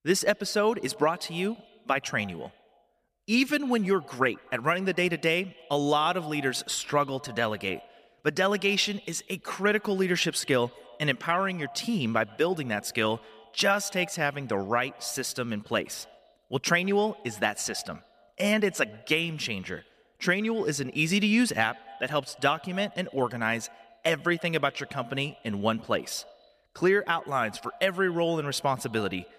this episode is brought to you by Trainual. even when you're great at running the day-to-day a lot of leaders struggle to delegate but delegation is a critical leadership skill and empowering your team by building that skill just takes having the right system in place. Well, Trainual is that system, and it's a game changer. Trainual is an easy to use app that helps document and organize everything about your company in one place. Clear outlines for every role and responsibility,